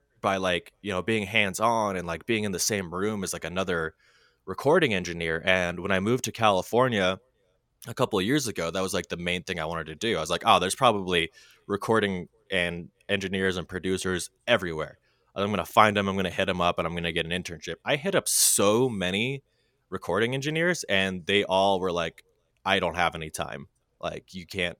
by like you know being hands on and like being in the same room as like another recording engineer and when i moved to california a couple of years ago that was like the main thing i wanted to do i was like oh there's probably recording and engineers and producers everywhere i'm going to find them i'm going to hit them up and i'm going to get an internship i hit up so many recording engineers and they all were like i don't have any time like you can't